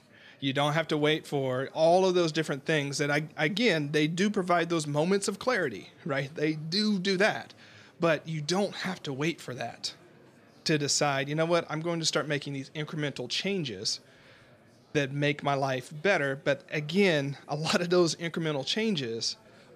you don't have to wait for all of those different things that i again they do provide those moments of clarity right they do do that but you don't have to wait for that to decide you know what i'm going to start making these incremental changes that make my life better but again a lot of those incremental changes